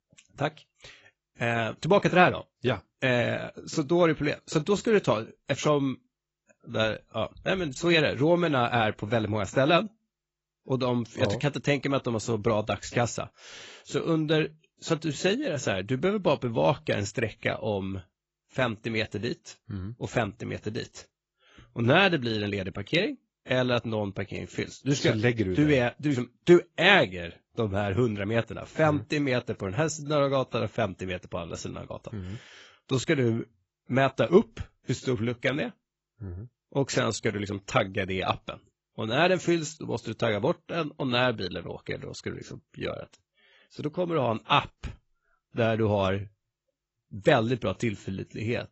Tack. Eh, tillbaka till det här då. Ja. Yeah. Eh, så då har du problem. Så då ska du ta, eftersom, där, ja. Nej, men, så är det, romerna är på väldigt många ställen. Och de, jag ja. kan inte tänka mig att de har så bra dagskassa. Så under, så att du säger så här, du behöver bara bevaka en sträcka om 50 meter dit mm. och 50 meter dit. Och när det blir en ledig parkering eller att någon parkering fylls, du, ska, du, du, det? Är, du, liksom, du äger de här 100 meterna. 50 mm. meter på den här sidan av gatan och 50 meter på andra sidan av gatan. Mm. Då ska du mäta upp hur stor luckan är. Mm. Och sen ska du liksom tagga det i appen. Och när den fylls, då måste du tagga bort den och när bilen åker, då ska du liksom göra det. Så då kommer du ha en app där du har väldigt bra